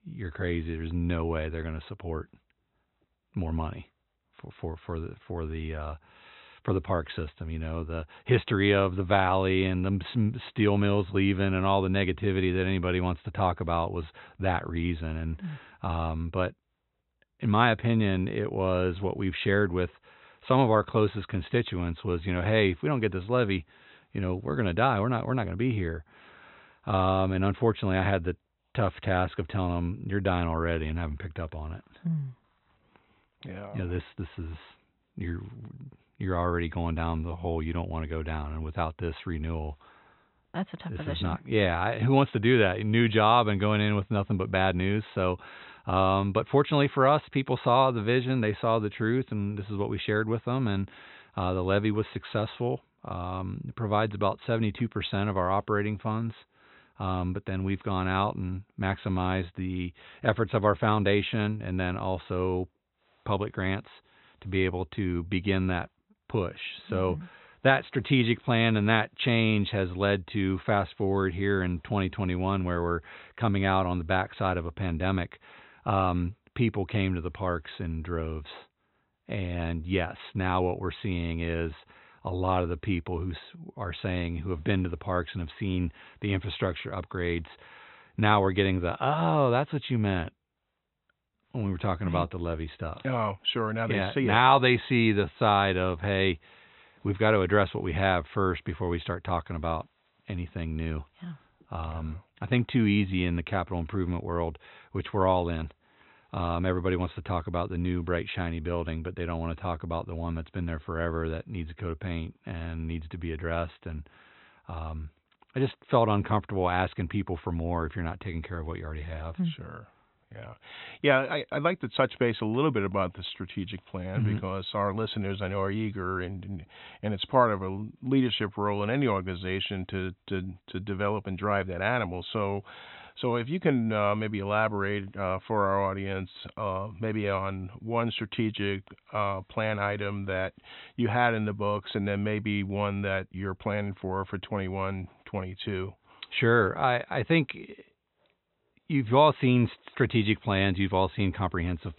you're crazy. There's no way they're gonna support more money for for, for the for the uh, for the park system. You know the history of the valley and the steel mills leaving and all the negativity that anybody wants to talk about was that reason. And mm-hmm. um, but in my opinion, it was what we've shared with some of our closest constituents was you know hey if we don't get this levy, you know we're gonna die. We're not we're not gonna be here. Um, and unfortunately, I had the tough task of telling them you're dying already and haven't picked up on it hmm. yeah you know this this is you're you're already going down the hole you don't want to go down and without this renewal that's a tough position yeah I, who wants to do that new job and going in with nothing but bad news so um, but fortunately for us people saw the vision they saw the truth and this is what we shared with them and uh, the levy was successful um, it provides about 72 percent of our operating funds um, but then we've gone out and maximized the efforts of our foundation and then also public grants to be able to begin that push. So mm-hmm. that strategic plan and that change has led to fast forward here in 2021, where we're coming out on the backside of a pandemic. Um, people came to the parks in droves. And yes, now what we're seeing is. A lot of the people who are saying who have been to the parks and have seen the infrastructure upgrades, now we're getting the oh, that's what you meant when we were talking mm-hmm. about the levy stuff. Oh, sure. Now yeah, they see it. Now they see the side of hey, we've got to address what we have first before we start talking about anything new. Yeah. Um, yeah. I think too easy in the capital improvement world, which we're all in. Um, everybody wants to talk about the new bright shiny building, but they don't want to talk about the one that's been there forever that needs a coat of paint and needs to be addressed and um, I just felt uncomfortable asking people for more if you're not taking care of what you already have. Mm-hmm. Sure. Yeah. Yeah. I, I'd like to touch base a little bit about the strategic plan mm-hmm. because our listeners, I know, are eager, and, and and it's part of a leadership role in any organization to to, to develop and drive that animal. So, so if you can uh, maybe elaborate uh, for our audience, uh, maybe on one strategic uh, plan item that you had in the books, and then maybe one that you're planning for for 21 22. Sure. I, I think. You've all seen strategic plans, you've all seen comprehensive